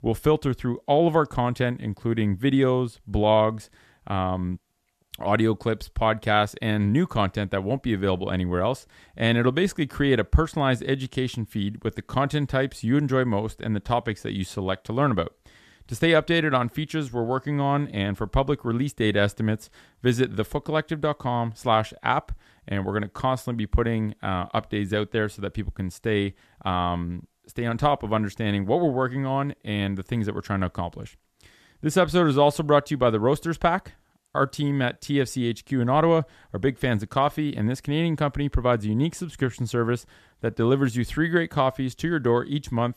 we'll filter through all of our content, including videos, blogs, um, Audio clips, podcasts, and new content that won't be available anywhere else, and it'll basically create a personalized education feed with the content types you enjoy most and the topics that you select to learn about. To stay updated on features we're working on and for public release date estimates, visit thefootcollective.com/app, and we're going to constantly be putting uh, updates out there so that people can stay um, stay on top of understanding what we're working on and the things that we're trying to accomplish. This episode is also brought to you by the Roasters Pack. Our team at TFCHQ in Ottawa are big fans of coffee, and this Canadian company provides a unique subscription service that delivers you three great coffees to your door each